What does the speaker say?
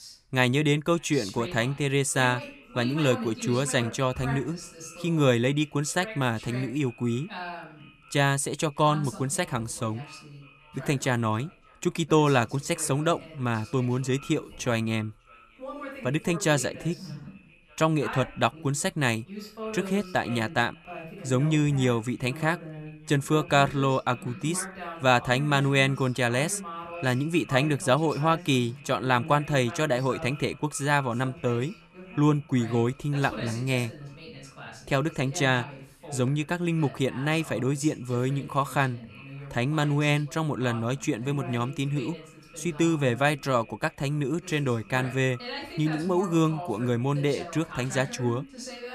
Ngài nhớ đến câu chuyện của Thánh Teresa và những lời của Chúa dành cho Thánh Nữ khi người lấy đi cuốn sách mà Thánh Nữ yêu quý. Cha sẽ cho con một cuốn sách hàng sống. Đức Thanh Cha nói, Chúa là cuốn sách sống động mà tôi muốn giới thiệu cho anh em. Và Đức Thanh Cha giải thích, trong nghệ thuật đọc cuốn sách này, trước hết tại nhà tạm, giống như nhiều vị thánh khác, Trần Phưa Carlo Acutis và Thánh Manuel Gonzales là những vị thánh được giáo hội Hoa Kỳ chọn làm quan thầy cho Đại hội Thánh thể Quốc gia vào năm tới, luôn quỳ gối thinh lặng lắng nghe. Theo Đức Thánh Cha, giống như các linh mục hiện nay phải đối diện với những khó khăn, Thánh Manuel trong một lần nói chuyện với một nhóm tín hữu suy tư về vai trò của các thánh nữ trên đồi Canvê như những mẫu gương của người môn đệ trước Thánh Giá Chúa.